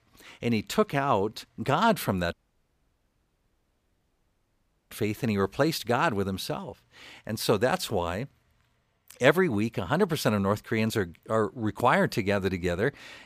and he took out God from that faith and he replaced God with himself. And so that's why. Every week, 100% of North Koreans are are required to gather together